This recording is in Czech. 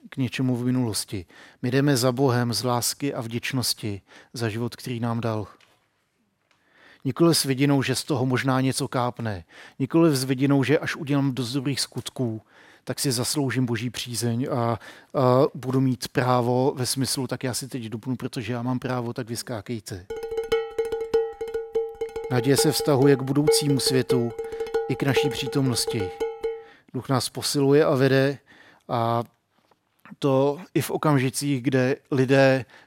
k něčemu v minulosti. My jdeme za Bohem z lásky a vděčnosti za život, který nám dal. Nikoliv s viděnou, že z toho možná něco kápne. Nikoliv s viděnou, že až udělám dost dobrých skutků, tak si zasloužím boží přízeň a, a budu mít právo ve smyslu, tak já si teď dopnu, protože já mám právo, tak vyskákejte. Naděje se vztahuje k budoucímu světu i k naší přítomnosti. Duch nás posiluje a vede a to i v okamžicích, kde lidé,